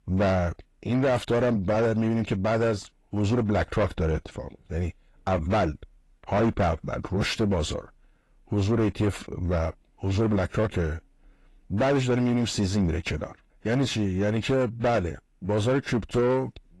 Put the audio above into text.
و این رفتار هم بعد میبینیم که بعد از حضور بلک راک داره اتفاق میفته یعنی اول های پاپ رشد بازار حضور ETF و حضور بلک راک بعدش داریم میبینیم سیزینگ میره کنار یعنی چی یعنی که بله بازار کریپتو